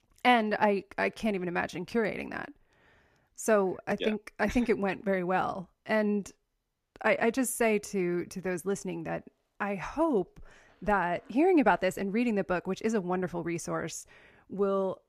and I, I can't even imagine curating that. So, I, yeah. think, I think it went very well. And I, I just say to, to those listening that I hope that hearing about this and reading the book, which is a wonderful resource, will,